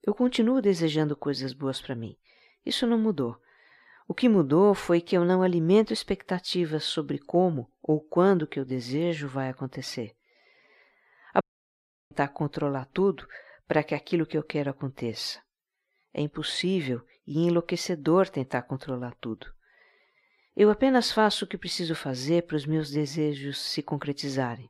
Eu continuo desejando coisas boas para mim. Isso não mudou. O que mudou foi que eu não alimento expectativas sobre como ou quando que o desejo vai acontecer. Abri tentar controlar tudo para que aquilo que eu quero aconteça. É impossível e enlouquecedor tentar controlar tudo. Eu apenas faço o que preciso fazer para os meus desejos se concretizarem.